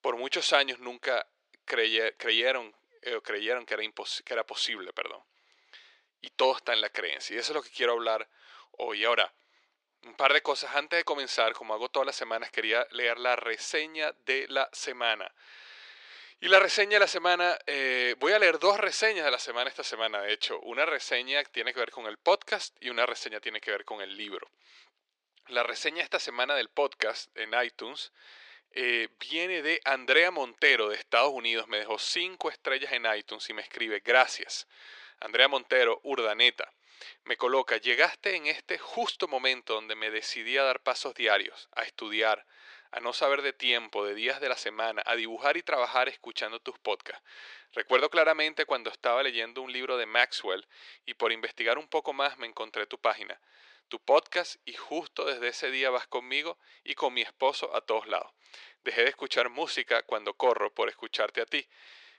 por muchos años nunca creyer, creyeron eh, o creyeron que era, impos- que era posible. Perdón. Y todo está en la creencia. Y eso es lo que quiero hablar hoy. Ahora, un par de cosas. Antes de comenzar, como hago todas las semanas, quería leer la reseña de la semana. Y la reseña de la semana, eh, voy a leer dos reseñas de la semana esta semana, de hecho, una reseña tiene que ver con el podcast y una reseña tiene que ver con el libro. La reseña esta semana del podcast en iTunes eh, viene de Andrea Montero de Estados Unidos, me dejó cinco estrellas en iTunes y me escribe, gracias, Andrea Montero, Urdaneta, me coloca, llegaste en este justo momento donde me decidí a dar pasos diarios, a estudiar a no saber de tiempo, de días de la semana, a dibujar y trabajar escuchando tus podcasts. Recuerdo claramente cuando estaba leyendo un libro de Maxwell y por investigar un poco más me encontré tu página, tu podcast y justo desde ese día vas conmigo y con mi esposo a todos lados. Dejé de escuchar música cuando corro por escucharte a ti.